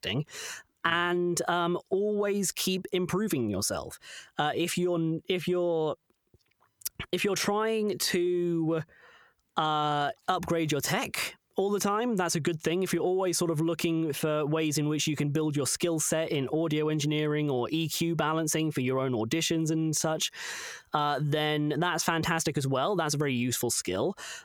and um, always keep improving yourself uh, if you're if you're if you're trying to uh, upgrade your tech all the time. That's a good thing. If you're always sort of looking for ways in which you can build your skill set in audio engineering or EQ balancing for your own auditions and such, uh, then that's fantastic as well. That's a very useful skill.